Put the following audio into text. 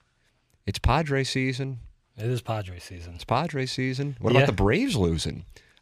It's Padre season. It is Padre season. It's Padre season. What yeah. about the Braves losing?